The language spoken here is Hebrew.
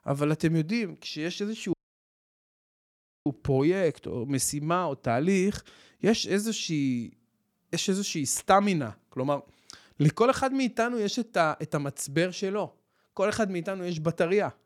אבל אתם יודעים, כשיש איזשהו פרויקט או משימה או תהליך, יש איזושהי, יש איזושהי סטמינה. כלומר, לכל אחד מאיתנו יש את, ה, את המצבר שלו. כל אחד מאיתנו יש בטריה,